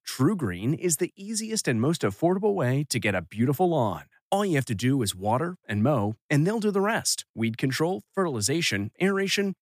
True Green is the easiest and most affordable way to get a beautiful lawn. All you have to do is water and mow, and they'll do the rest: weed control, fertilization, aeration,